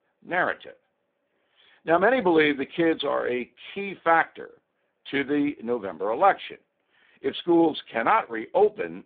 narrative. Now many believe the kids are a key factor to the november election. If schools cannot reopen,